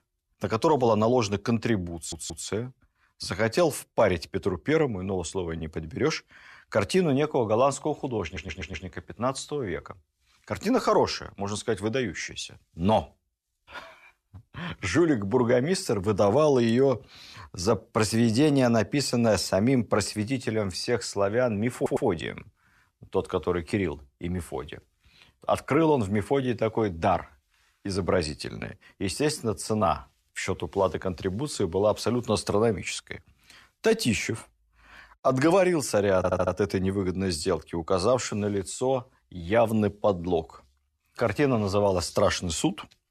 на которого была наложена контрибуция, захотел впарить Петру Первому, иного слова не подберешь, картину некого голландского художника 15 века. Картина хорошая, можно сказать, выдающаяся, но Жулик-бургомистр выдавал ее за произведение, написанное самим просветителем всех славян Мефодием. Тот, который Кирилл и Мефодия. Открыл он в Мефодии такой дар изобразительный. Естественно, цена в счет уплаты контрибуции была абсолютно астрономической. Татищев отговорил царя от этой невыгодной сделки, указавший на лицо явный подлог. Картина называлась «Страшный суд».